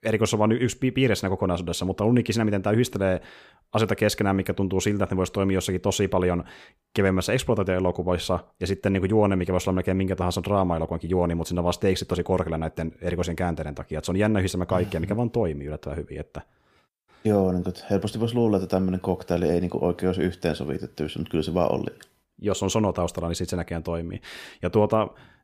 erikoissa on vain yksi piirre kokonaisuudessa, mutta onkin siinä, miten tämä yhdistelee asioita keskenään, mikä tuntuu siltä, että ne voisi toimia jossakin tosi paljon kevemmässä eksploitaatioelokuvoissa, ja sitten niin kuin juone, mikä voisi olla melkein minkä tahansa draama-elokuvankin juoni, mutta siinä on vasta tosi korkealla näiden erikoisen käänteiden takia, että se on jännä yhdistelmä kaikkea, mikä vaan toimii yllättävän hyvin. Että... Joo, niin helposti voisi luulla, että tämmöinen kokteili ei oikeus niin oikein olisi yhteensovitettu, mutta kyllä se vaan oli jos on sono taustalla, niin se näkee toimii. Ja tuota,